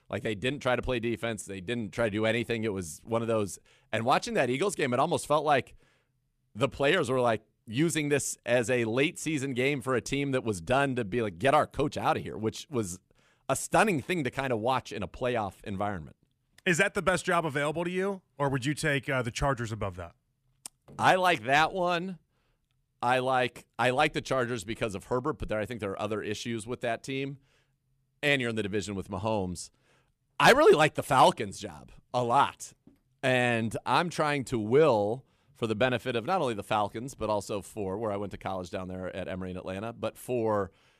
like they didn't try to play defense. They didn't try to do anything. It was one of those and watching that Eagles game. It almost felt like the players were like using this as a late season game for a team that was done to be like, get our coach out of here, which was a stunning thing to kind of watch in a playoff environment. Is that the best job available to you? Or would you take uh, the chargers above that? I like that one. I like I like the Chargers because of Herbert, but there I think there are other issues with that team. And you're in the division with Mahomes. I really like the Falcons job a lot. And I'm trying to will for the benefit of not only the Falcons, but also for where I went to college down there at Emory in Atlanta, but for